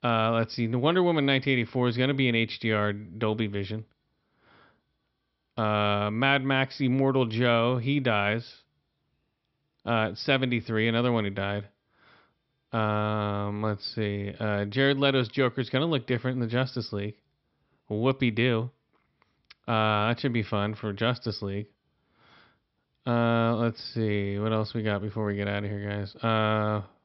Uh, let's see. The Wonder Woman nineteen eighty four is going to be an HDR Dolby Vision. Uh Mad Max: Immortal Joe, he dies. Uh, Seventy three. Another one. He died um let's see uh Jared Leto's joker is gonna look different in the Justice League whoopee do, uh that should be fun for Justice League uh let's see what else we got before we get out of here guys